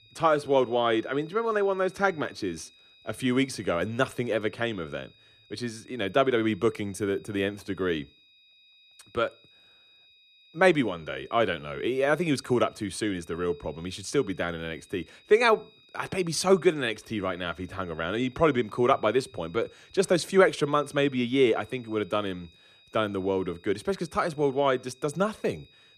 Titus Worldwide, I mean, do you remember when they won those tag matches a few weeks ago and nothing ever came of them? Which is you know WWE booking to the, to the nth degree, but maybe one day I don't know. He, I think he was called up too soon is the real problem. He should still be down in NXT. Think how i would be so good in NXT right now if he'd hung around. He'd probably been called up by this point. But just those few extra months, maybe a year, I think it would have done him done him the world of good. Especially because Titus worldwide just does nothing.